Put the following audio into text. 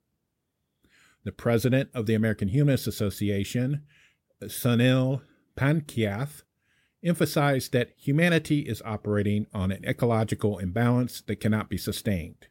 The president of the American Humanist Association, Sunil Pankyath, emphasized that humanity is operating on an ecological imbalance that cannot be sustained.